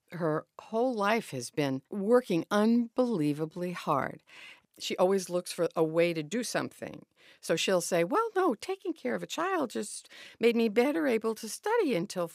her whole life has been working unbelievably hard. She always looks for a way to do something. So she'll say, Well, no, taking care of a child just made me better able to study until